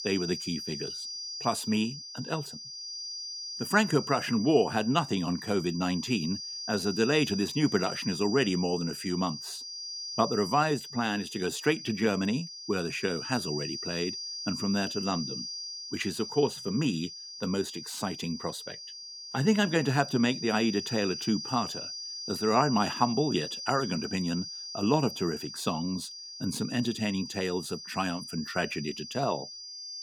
They were the key figures, plus me and Elton the franco-prussian war had nothing on covid-19 as the delay to this new production is already more than a few months but the revised plan is to go straight to germany where the show has already played and from there to london which is of course for me the most exciting prospect i think i'm going to have to make the aida tale a two-parter as there are in my humble yet arrogant opinion a lot of terrific songs and some entertaining tales of triumph and tragedy to tell